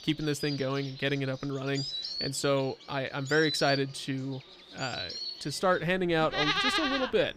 keeping this thing going and getting it up and running. And so I, I'm very excited to uh, to start handing out a, just a little bit